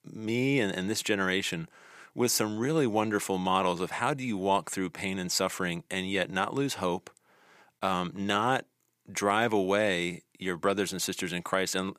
me and, and this generation with some really wonderful models of how do you walk through pain and suffering and yet not lose hope, um, not drive away your brothers and sisters in Christ, and,